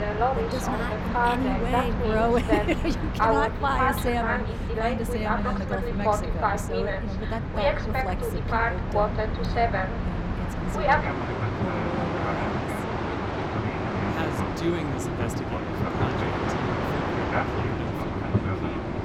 that does not in any way grow. you cannot buy a salmon, find a salmon in the Gulf of Mexico. So you know, but that that reflects that people don't know, and it's easy to pull the wool over our eyes. Has doing this investigative project? You were a food critic. You've been a food critic.